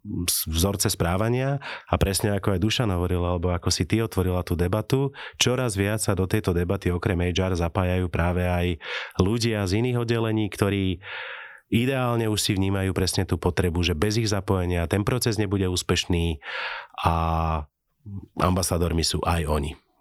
vzorce správania a presne ako aj Duša hovorila, alebo ako si ty otvorila tú debatu, čoraz viac sa do tejto debaty okrem Major zapájajú práve aj ľudia z iných oddelení, ktorí ideálne už si vnímajú presne tú potrebu, že bez ich zapojenia ten proces nebude úspešný a ambasadormi sú aj oni